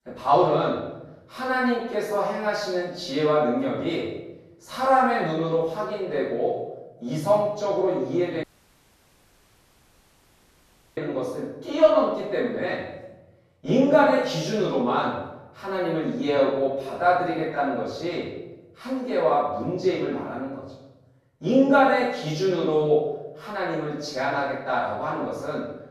바울은 하나님께서 행하시는 지혜와 능력이 사람의 눈으로 확인되고 이성적으로 이해되는 것을 뛰어넘기 때문에 인간의 기준으로만 하나님을 이해하고 받아들이겠다는 것이 한계와 문제임을 말하는 거죠. 인간의 기준으로 하나님을 제안하겠다라고 하는 것은